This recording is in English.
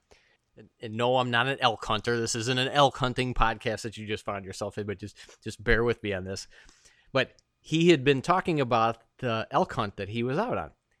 And no, I'm not an elk hunter. This isn't an elk hunting podcast that you just found yourself in, but just just bear with me on this. But he had been talking about the elk hunt that he was out on.